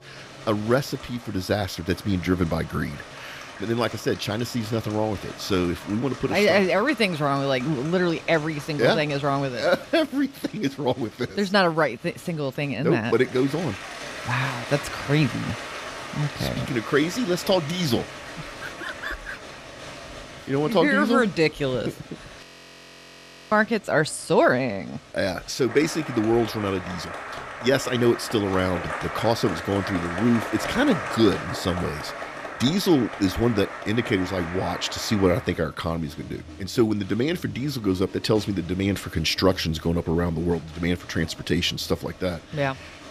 a recipe for disaster that's being driven by greed. And then, like I said, China sees nothing wrong with it. So if we want to put a start- I, I, everything's wrong with, like literally every single yeah. thing is wrong with it. Everything is wrong with this. There's not a right th- single thing in nope, that. But it goes on. Wow, that's crazy. Okay. Speaking of crazy, let's talk diesel. you don't want to talk You're diesel. You're ridiculous. markets are soaring. Yeah. So basically the world's run out of diesel. Yes, I know it's still around, but the cost of it's going through the roof, it's kind of good in some ways. Diesel is one of the indicators I watch to see what I think our economy is gonna do. And so when the demand for diesel goes up, that tells me the demand for construction is going up around the world, the demand for transportation, stuff like that. Yeah.